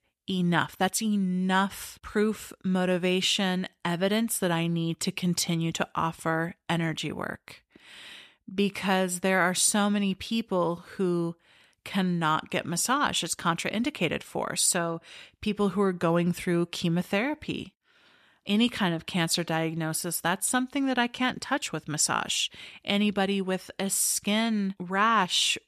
Enough. That's enough proof, motivation, evidence that I need to continue to offer energy work. Because there are so many people who cannot get massage. It's contraindicated for. So people who are going through chemotherapy, any kind of cancer diagnosis, that's something that I can't touch with massage. Anybody with a skin rash